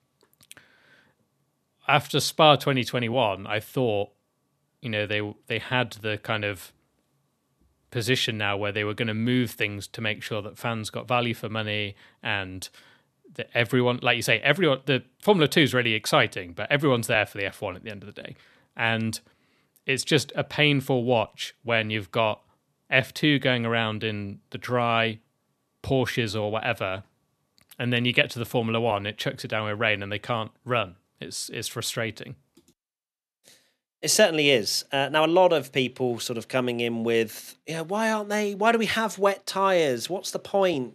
after Spa 2021, I thought you know they they had the kind of position now where they were going to move things to make sure that fans got value for money and that everyone like you say everyone the formula 2 is really exciting but everyone's there for the F1 at the end of the day and it's just a painful watch when you've got F2 going around in the dry porsches or whatever and then you get to the formula 1 it chucks it down with rain and they can't run it's it's frustrating it certainly is uh, now a lot of people sort of coming in with yeah why aren't they why do we have wet tires what's the point